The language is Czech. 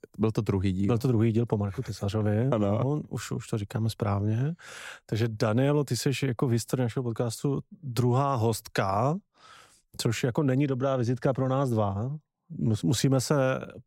byl to druhý díl. Byl to druhý díl po Marku Tesařovi, no, už, už to říkáme správně. Takže Danielo, ty jsi jako výstřed našeho podcastu druhá hostka, což jako není dobrá vizitka pro nás dva, musíme se